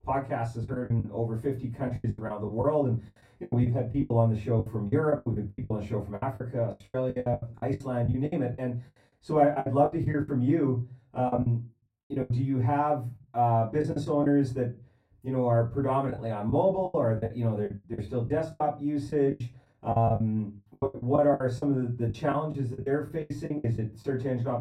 podcast is heard in over fifty countries around the world. And, you know, we've had people on the show from Europe, we've had people on the show from Africa, Australia, Iceland, you name it. And so I, I'd love to hear from you. Um, you know, do you have uh, business owners that you know, are predominantly on mobile, or that, you know, they're, they're still desktop usage. Um, what, what are some of the, the challenges that they're facing? Is it search engine